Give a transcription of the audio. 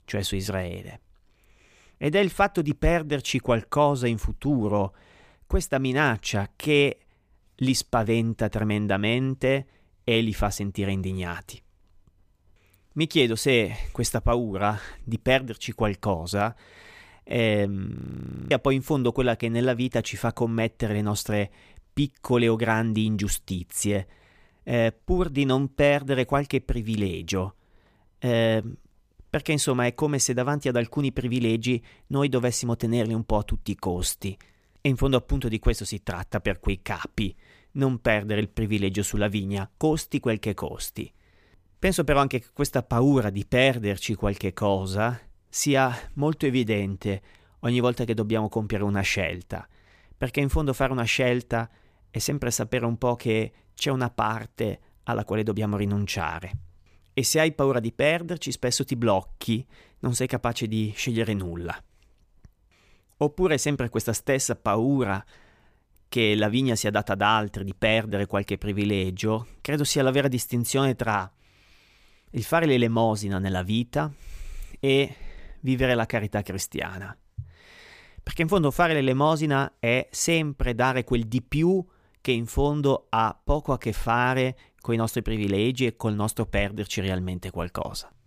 cioè su Israele. Ed è il fatto di perderci qualcosa in futuro, questa minaccia che li spaventa tremendamente e li fa sentire indignati. Mi chiedo se questa paura di perderci qualcosa eh, sia poi in fondo quella che nella vita ci fa commettere le nostre piccole o grandi ingiustizie eh, pur di non perdere qualche privilegio eh, perché insomma è come se davanti ad alcuni privilegi noi dovessimo tenerli un po' a tutti i costi e in fondo appunto di questo si tratta per quei capi non perdere il privilegio sulla vigna costi quel che costi Penso però anche che questa paura di perderci qualche cosa sia molto evidente ogni volta che dobbiamo compiere una scelta, perché in fondo fare una scelta è sempre sapere un po' che c'è una parte alla quale dobbiamo rinunciare e se hai paura di perderci spesso ti blocchi, non sei capace di scegliere nulla. Oppure sempre questa stessa paura che la vigna sia data ad altri di perdere qualche privilegio, credo sia la vera distinzione tra il fare l'elemosina nella vita e vivere la carità cristiana. Perché in fondo fare l'elemosina è sempre dare quel di più che in fondo ha poco a che fare con i nostri privilegi e col nostro perderci realmente qualcosa.